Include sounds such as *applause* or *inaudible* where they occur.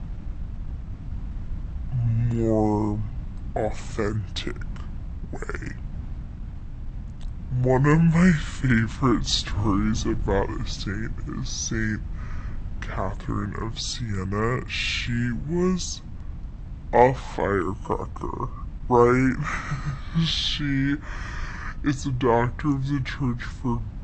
more authentic way one of my favorite stories about a saint is saint Catherine of Siena she was a firecracker, right? *laughs* she is a doctor of the church for